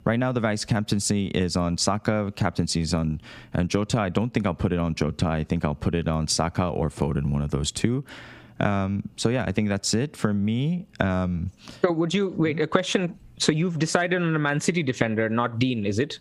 Right now, the vice captaincy is on Saka. Captaincy is on and Jota. I don't think I'll put it on Jota. I think I'll put it on Saka or Foden, one of those two. Um, so yeah, I think that's it for me. Um, so would you wait? Hmm? A question. So you've decided on a Man City defender, not Dean, is it